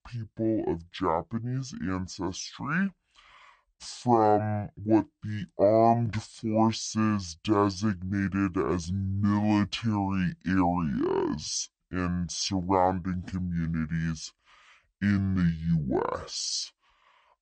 people of Japanese ancestry from what the armed forces designated as military areas in surrounding communities in the U.S.